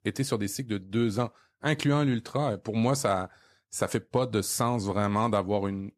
étaient sur des cycles de deux ans, incluant l'Ultra. Et pour moi, ça, ça fait pas de sens vraiment d'avoir une,